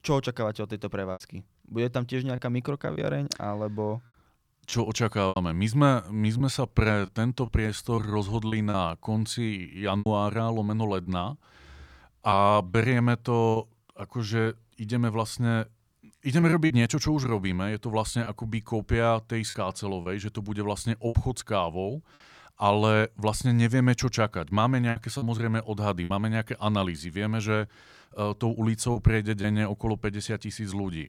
čo očakávate od tejto prevádzky? Bude tam tiež nejaká mikrokaviareň? alebo... Čo očakávame? My sme, my sme sa pre tento priestor rozhodli na konci januára lomeno ledna a berieme to, akože ideme vlastne... Ideme robiť niečo, čo už robíme. Je to vlastne akoby kópia tej Skácelovej, že to bude vlastne obchod s kávou, ale vlastne nevieme, čo čakať. Máme nejaké samozrejme odhady, máme nejaké analýzy. Vieme, že uh, tou ulicou prejde denne okolo 50 tisíc ľudí,